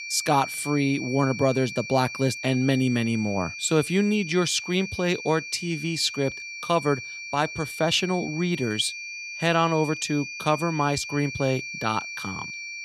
Scott Free, Warner Brothers, The Blacklist and many, many more. So if you need your screenplay or TV script covered by professional readers, head on over to covermyscreenplay.com.